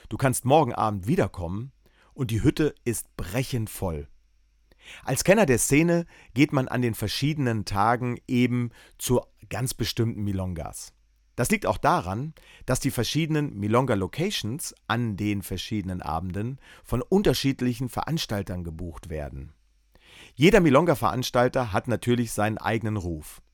Du kannst morgen Abend wiederkommen und die Hütte ist brechend voll. Als Kenner der Szene geht man an den verschiedenen Tagen eben zu ganz bestimmten Milongas. Das liegt auch daran, dass die verschiedenen Milonga-Locations an den verschiedenen Abenden von unterschiedlichen Veranstaltern gebucht werden. Jeder Milonga-Veranstalter hat natürlich seinen eigenen Ruf.